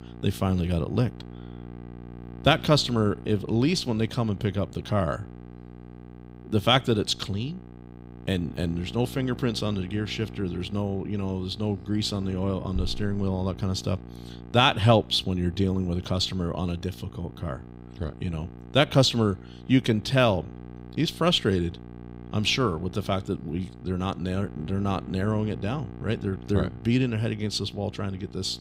They finally got it licked. That customer if at least when they come and pick up the car, the fact that it's clean, and, and there's no fingerprints on the gear shifter, there's no, you know, there's no grease on the oil on the steering wheel, all that kind of stuff. That helps when you're dealing with a customer on a difficult car. Right. You know. That customer, you can tell, he's frustrated, I'm sure, with the fact that we they're not nar- they're not narrowing it down, right? They're they're right. beating their head against this wall trying to get this